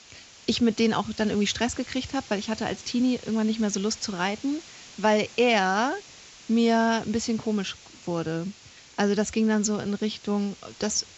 ich mit denen auch dann irgendwie Stress gekriegt habe, weil ich hatte als Teenie irgendwann nicht mehr so Lust zu reiten, weil er mir ein bisschen komisch wurde. Also das ging dann so in Richtung, das